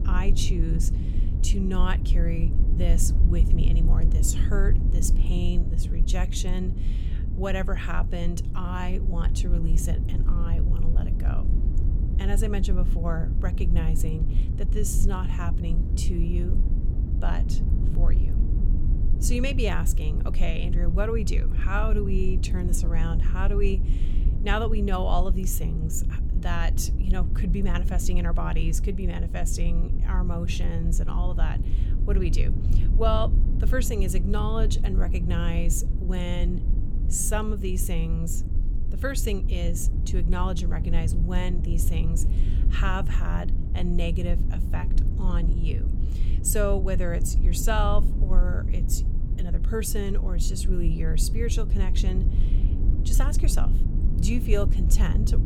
I choose to not carry this with me anymore. This hurt, this pain, this rejection, whatever happened, I want to release it and I want to let it go and as i mentioned before recognizing that this is not happening to you but for you so you may be asking okay andrea what do we do how do we turn this around how do we now that we know all of these things that you know could be manifesting in our bodies could be manifesting our emotions and all of that what do we do well the first thing is acknowledge and recognize when some of these things The first thing is to acknowledge and recognize when these things have had a negative effect on you. So, whether it's yourself or it's another person or it's just really your spiritual connection, just ask yourself do you feel content